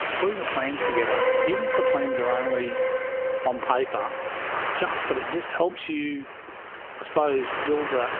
putting the plans together, even if the plans are only on paper. Just but it just helps you, I suppose, build up